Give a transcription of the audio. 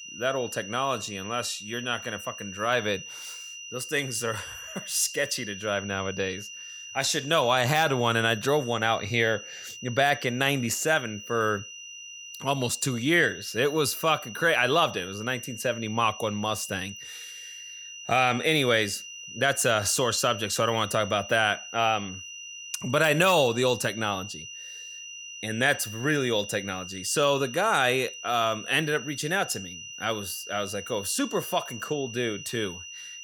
that old technology. Unless you're not going to fucking drive it, those things are sketchy to drive nowadays. I should know. I had one, and I drove one out here back in '97 for almost two years. It was fucking crazy. I loved it. It was a 1970 Mach 1 Mustang. Um, anyways, that's a sore subject, so I don't want to talk about that. Um, but I know the old technology, and that's really old technology. So the guy um, ended up reaching out to me. I was, I was like, oh, super fucking cool dude, too.